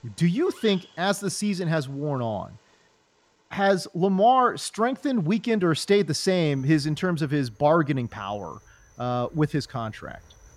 do you think as the season has worn on has lamar strengthened weakened or stayed the same his in terms of his bargaining power uh, with his contract